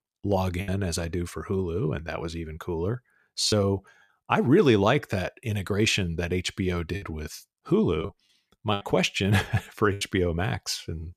login as I do for Hulu, and that was even cooler. So i really like that integration that hbo did with hulu my question for hbo max and